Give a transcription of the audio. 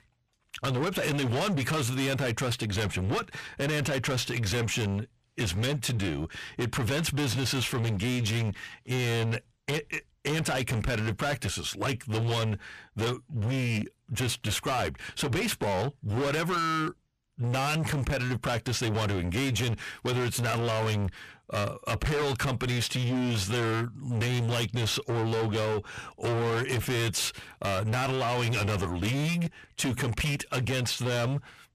on their website. And they won because of the antitrust exemption. What an antitrust exemption is meant to do, it prevents businesses from engaging in a- anti competitive practices like the one that we just described. So, baseball, whatever non competitive practice they want to engage in, whether it's not allowing uh, apparel companies to use their name, likeness, or logo, or if it's uh, not allowing another league to compete against them.